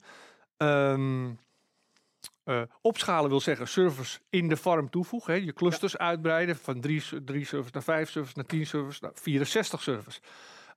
Um, uh, opschalen wil zeggen servers in de farm toevoegen. Hè. Je clusters ja. uitbreiden van drie, drie servers naar vijf servers, naar tien servers, naar 64 servers.